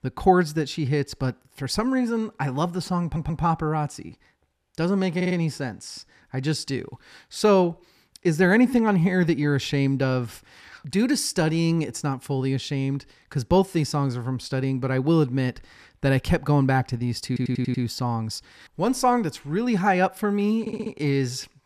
the chords that she hits but for some reason i love the song paparazzi doesn't make any sense i just do so is there anything on here that you're ashamed of due to studying it's not fully ashamed because both these songs are from studying but i will admit that i kept going back to these two songs one song that's really high up for me is